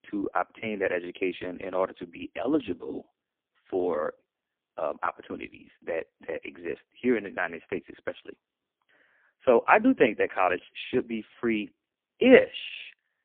to obtain that education in order to be eligible for um, opportunities that that exist here in the united states especially so i do think that college should be free-ish